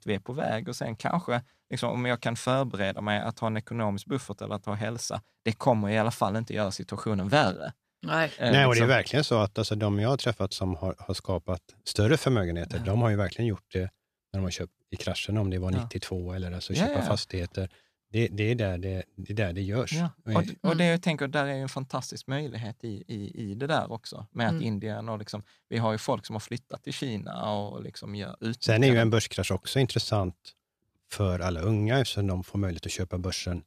vi är på väg och sen kanske liksom, om jag kan förbereda mig att ha en ekonomisk buffert eller att ha hälsa. Det kommer i alla fall inte göra situationen värre. Nej, äh, nej och det är så, verkligen så att alltså, de jag har träffat som har, har skapat större förmögenheter, nej. de har ju verkligen gjort det när de har köpt i kraschen, om det var ja. 92 eller alltså, köpa yeah. fastigheter. Det, det, är där det, det är där det görs. Ja. Mm. Och det, och det jag tänker, och där är en fantastisk möjlighet i, i, i det där också. med att mm. Indien och liksom, Vi har ju folk som har flyttat till Kina och liksom gör ut Sen är ju en börskrasch också intressant för alla unga, eftersom de får möjlighet att köpa börsen